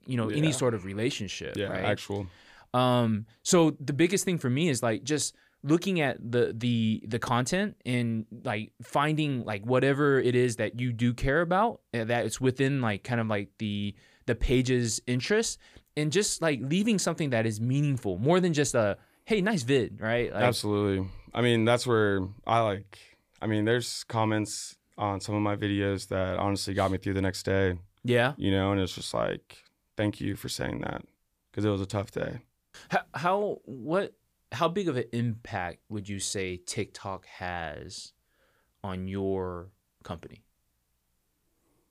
you know yeah. any sort of relationship yeah right? actual um so the biggest thing for me is like just looking at the the the content and like finding like whatever it is that you do care about and that it's within like kind of like the the page's interest and just like leaving something that is meaningful more than just a Hey, nice vid, right? Like, Absolutely. I mean, that's where I like I mean, there's comments on some of my videos that honestly got me through the next day. Yeah. You know, and it's just like, "Thank you for saying that," cuz it was a tough day. How, how what how big of an impact would you say TikTok has on your company?